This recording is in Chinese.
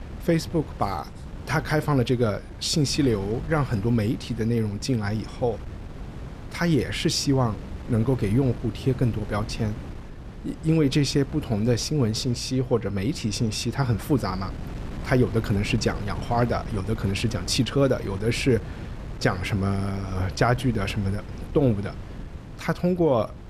Facebook 把它开放了这个信息流，让很多媒体的内容进来以后，它也是希望能够给用户贴更多标签，因为这些不同的新闻信息或者媒体信息，它很复杂嘛。它有的可能是讲养花的，有的可能是讲汽车的，有的是讲什么家具的、什么的动物的。它通过